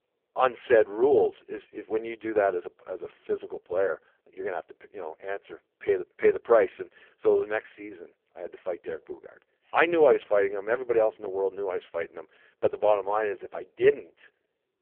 Unsaid rules is if when you do that as a as a physical player, you're gonna have to you know answer pay the pay the price. And so the next season, I had to fight Derek Bugard. I knew I was fighting him. Everybody else in the world knew I was fighting him. But the bottom line is, if I didn't,